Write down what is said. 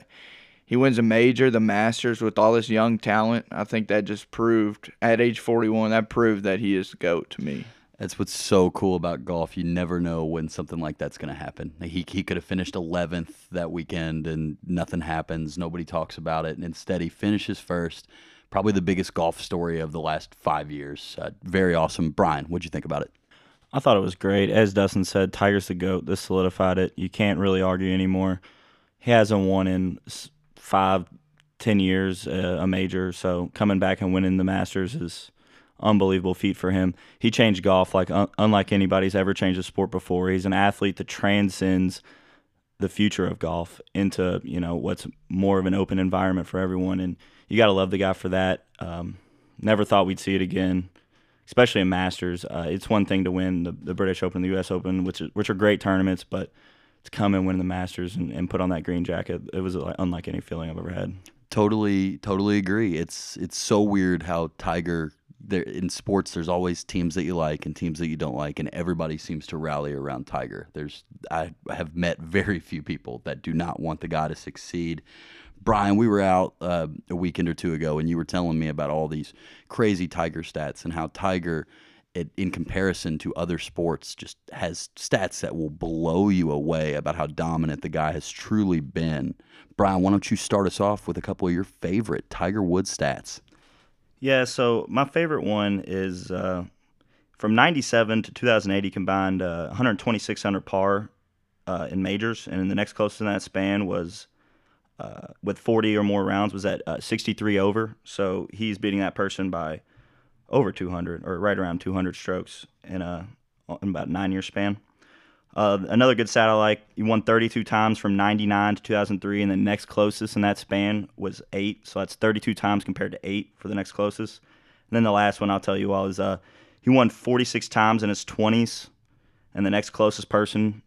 he wins a major, the Masters, with all this young talent. I think that just proved at age 41, that proved that he is the GOAT to me. That's what's so cool about golf. You never know when something like that's going to happen. He, he could have finished eleventh that weekend, and nothing happens. Nobody talks about it, and instead he finishes first. Probably the biggest golf story of the last five years. Uh, very awesome, Brian. What'd you think about it? I thought it was great. As Dustin said, Tiger's the goat. This solidified it. You can't really argue anymore. He hasn't won in five, ten years uh, a major. So coming back and winning the Masters is Unbelievable feat for him. He changed golf like un- unlike anybody's ever changed a sport before. He's an athlete that transcends the future of golf into, you know, what's more of an open environment for everyone. And you got to love the guy for that. Um, never thought we'd see it again, especially in Masters. Uh, it's one thing to win the, the British Open, the U.S. Open, which is, which are great tournaments, but to come and win the Masters and, and put on that green jacket, it was unlike any feeling I've ever had. Totally, totally agree. It's, it's so weird how Tiger. There, in sports, there's always teams that you like and teams that you don't like, and everybody seems to rally around Tiger. There's, I have met very few people that do not want the guy to succeed. Brian, we were out uh, a weekend or two ago, and you were telling me about all these crazy Tiger stats and how Tiger, it, in comparison to other sports, just has stats that will blow you away about how dominant the guy has truly been. Brian, why don't you start us off with a couple of your favorite Tiger Wood stats? Yeah, so my favorite one is uh, from '97 to he combined uh, 12600 par uh, in majors, and in the next closest in that span was uh, with 40 or more rounds was at uh, 63 over. So he's beating that person by over 200 or right around 200 strokes in a in about nine year span. Uh, another good satellite he won 32 times from 99 to 2003 and the next closest in that span was eight so that's 32 times compared to eight for the next closest and then the last one I'll tell you all is uh, he won 46 times in his 20s and the next closest person